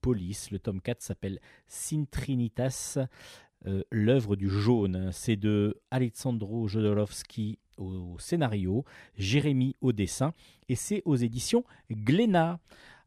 le tome 4 s'appelle Sintrinitas, euh, l'œuvre du jaune, c'est de Alexandro Jodorowski au, au scénario, Jérémy au dessin, et c'est aux éditions Glénat.